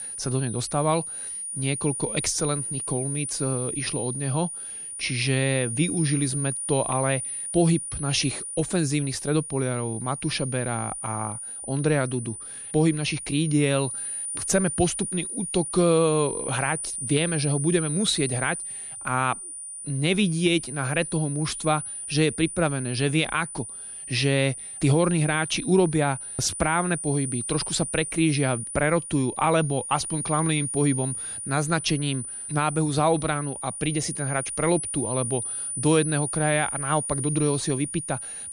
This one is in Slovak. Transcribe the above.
sa do nej dostával. Niekoľko excelentných kolmíc išlo od neho, čiže využili sme to, ale pohyb našich ofenzívnych stredopoliarov, Matúša Bera a Ondreja Dudu, pohyb našich krídiel, chceme postupný útok hrať, vieme, že ho budeme musieť hrať a nevidieť na hre toho mužstva, že je pripravené, že vie ako že tí horní hráči urobia správne pohyby, trošku sa prekrížia, prerotujú, alebo aspoň klamlivým pohybom, naznačením nábehu za obranu a príde si ten hráč pre loptu, alebo do jedného kraja a naopak do druhého si ho vypíta.